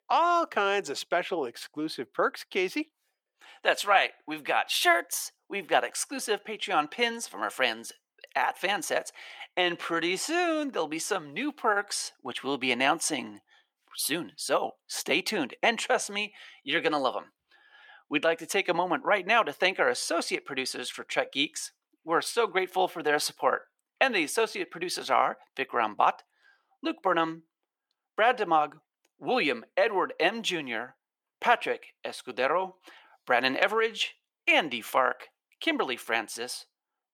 all kinds of special exclusive perks. Casey? That's right. We've got shirts. We've got exclusive Patreon pins from our friends at Fan Sets. And pretty soon, there'll be some new perks, which we'll be announcing soon. So stay tuned. And trust me, you're going to love them. We'd like to take a moment right now to thank our associate producers for Trek Geeks. We're so grateful for their support. And the associate producers are Vic Rambot, Luke Burnham, Brad DeMog, William Edward M. Jr., Patrick Escudero, Brandon Everidge, Andy Fark, Kimberly Francis,